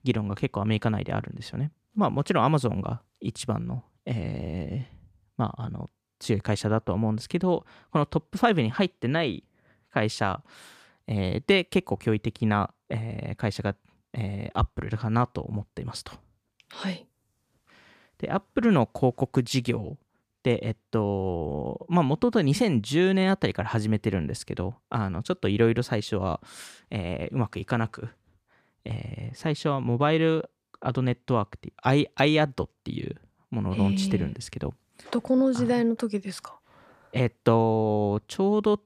議論が結構アメリカ内であるんですよね、まあ、もちろん Amazon が一番の,、えーまああの強い会社だとは思うんですけどこのトップ5に入ってない会社で結構驚異的な会社がアップルかなと思っていますとはいアップルの広告事業でえっとまあもともと2010年あたりから始めてるんですけどあのちょっといろいろ最初は、えー、うまくいかなく、えー、最初はモバイルアドネットワークって i a d っていうものをローンチしてるんですけどど、えー、この時代の時ですか、えっと、ちょうど